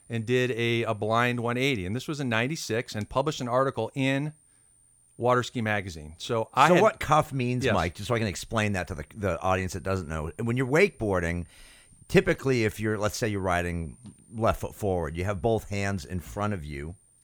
and did a, a blind 180, and this was in '96, and published an article in Water Ski Magazine. So, I. So, had, what cuff means, yes. Mike, just so I can explain that to the, the audience that doesn't know. When you're wakeboarding, typically, if you're, let's say, you're riding left foot forward, you have both hands in front of you.